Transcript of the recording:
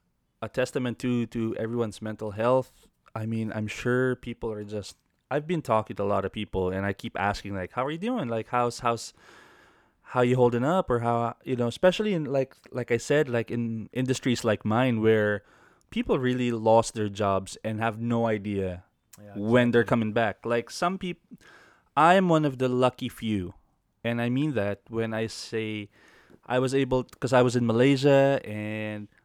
a testament to to everyone's mental health i mean i'm sure people are just I've been talking to a lot of people, and I keep asking, like, "How are you doing? Like, how's how's how are you holding up?" Or how you know, especially in like like I said, like in industries like mine, where people really lost their jobs and have no idea yeah, exactly. when they're coming back. Like some people, I'm one of the lucky few, and I mean that when I say I was able because I was in Malaysia, and